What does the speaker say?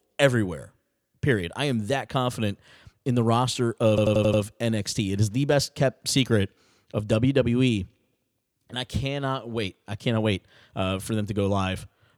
everywhere. Period. I am that confident in the roster of NXT. It is the best kept secret of WWE. And I cannot wait. I cannot wait uh, for them to go live